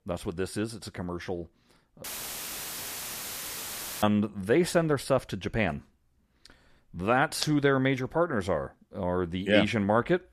that's what this is. it's a commercial and they send their stuff to Japan. That's who their major partners are or the yeah. Asian market,